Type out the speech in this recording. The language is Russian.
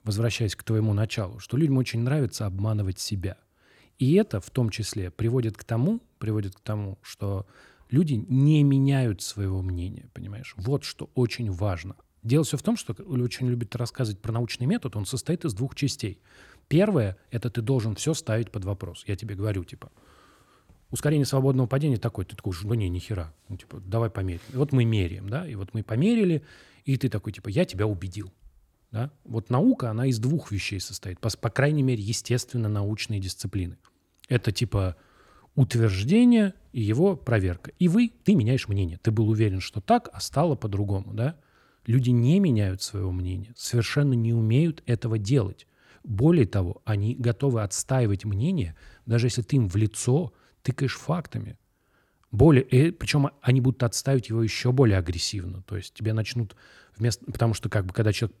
возвращаясь к твоему началу, что людям очень нравится обманывать себя. И это в том числе приводит к тому, приводит к тому что люди не меняют своего мнения. Понимаешь? Вот что очень важно. Дело все в том, что очень любит рассказывать про научный метод. Он состоит из двух частей. Первое – это ты должен все ставить под вопрос. Я тебе говорю, типа, ускорение свободного падения такое. Ты такой, ну не, нихера, хера. Ну, типа, давай померим. И вот мы меряем, да? И вот мы померили. И ты такой, типа, я тебя убедил. Да? Вот наука, она из двух вещей состоит. По, по крайней мере, естественно, научные дисциплины. Это типа утверждение и его проверка. И вы, ты меняешь мнение. Ты был уверен, что так, а стало по-другому. Да? Люди не меняют своего мнения, совершенно не умеют этого делать. Более того, они готовы отстаивать мнение, даже если ты им в лицо тыкаешь фактами. Более, и, причем они будут отстаивать его еще более агрессивно. То есть тебе начнут вместо... Потому что, как бы, когда